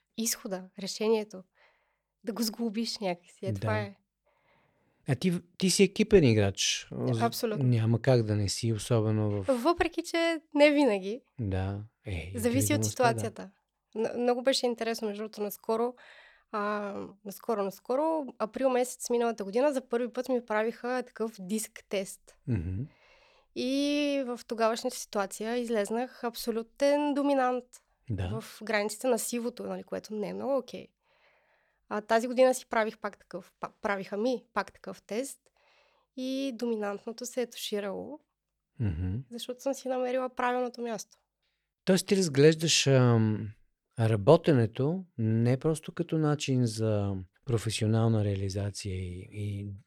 изхода, решението. Да го сглобиш някакси. Е, да. това е. А ти, ти си екипен играч. Абсолютно. Няма как да не си особено. В... Въпреки, че не винаги. Да. Е, е, Зависи от ситуацията. Да. Много беше интересно, между другото, наскоро, а, наскоро, наскоро, април месец миналата година, за първи път ми правиха такъв диск тест. И в тогавашната ситуация излезнах абсолютен доминант да. в границите на сивото, което не е много окей. Okay. А тази година си правих пак такъв, правиха ми пак такъв тест, и доминантното се е туширало, mm-hmm. защото съм си намерила правилното място. Тоест, ти разглеждаш работенето не просто като начин за професионална реализация и